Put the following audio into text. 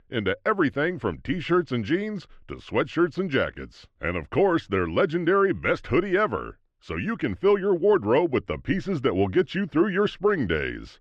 into everything from t shirts and jeans to sweatshirts and jackets. And of course, their legendary best hoodie ever so you can fill your wardrobe with the pieces that will get you through your spring days